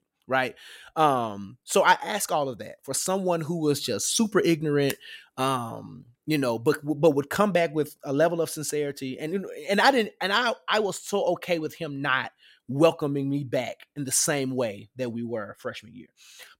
Right. Um, so I ask all of that for someone who was just super ignorant, um, you know, but, but would come back with a level of sincerity. And, and I didn't, and I, I was so okay with him not welcoming me back in the same way that we were freshman year.